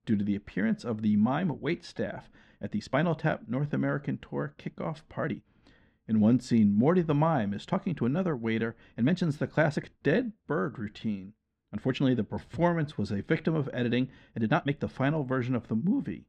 due to the appearance of the mime waitstaff at the Spinal Tap North American Tour kickoff party. In one scene, Morty the Mime is talking to another waiter and mentions the classic Dead Bird routine. Unfortunately, the performance was a victim of editing and did not make the final version of the movie.